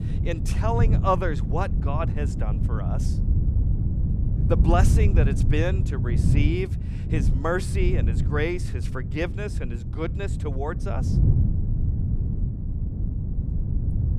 in telling others what God has done for us. The blessing that it's been to receive His mercy and His grace, His forgiveness and His goodness towards us.